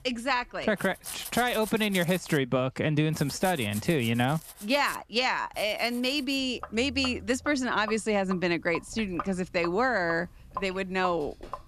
exactly. Try, try opening your history book and doing some studying too, you know? Yeah, yeah. And maybe maybe this person obviously hasn't been a great student because if they were, they would know